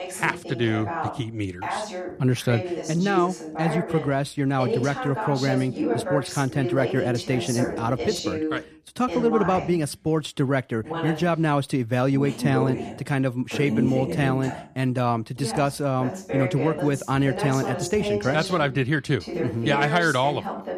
have to do to keep meters. Understood. And now, as you progress, you're now a director of programming, the sports content director at a station in, out of Pittsburgh. Right. So, talk a little bit about being a sports director. Your job now is to evaluate talent, to kind of shape and mold talent, and um, to discuss, um, you know, to work with on-air talent at the station. Correct. That's what I did here too. Mm-hmm. Yeah, I hired all of them